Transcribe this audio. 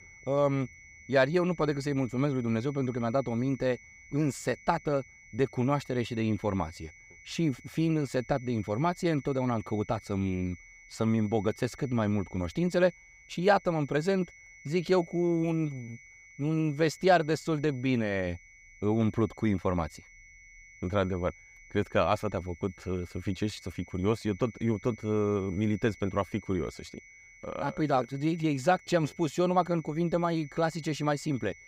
Iar eu nu pot decât să-i mulțumesc lui Dumnezeu pentru că mi-a dat o minte însetată de cunoaștere și de informație. Și fiind însetat de informație, întotdeauna am căutat să-mi, să-mi îmbogățesc cât mai mult cunoștințele. Și iată-mă în prezent, zic eu, cu un, un vestiar destul de bine umplut cu informații. Într-adevăr, cred că asta te-a făcut să, să fii cești și să fii curios? Eu tot, eu tot uh, militez pentru a fi curios, să știi. A, a da, e exact ce am spus eu, numai că în cuvinte mai clasice și mai simple.